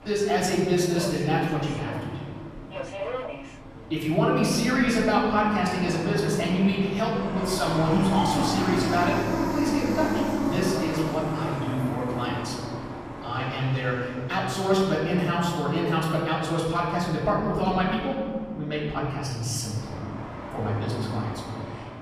this as a business, then that's what you have to do. If you want to be serious about podcasting as a business and you need help with someone who's also serious about it, please get in touch. This is what I do for clients. I am their outsourced but in house or in house but outsourced podcasting department with all my people. We make podcasting simpler for my business clients.